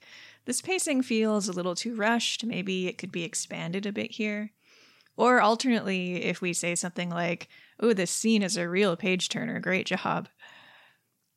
this pacing feels a little too rushed, maybe it could be expanded a bit here. Or alternately, if we say something like, oh, this scene is a real page turner, great job.